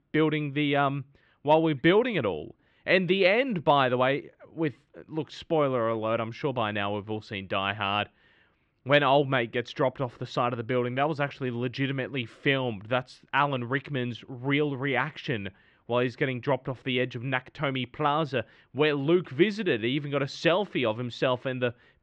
building the um, while we're building it all. And the end, by the way. With, look, spoiler alert, I'm sure by now we've all seen Die Hard. When Old Mate gets dropped off the side of the building, that was actually legitimately filmed. That's Alan Rickman's real reaction while he's getting dropped off the edge of Naktomi Plaza, where Luke visited. He even got a selfie of himself and the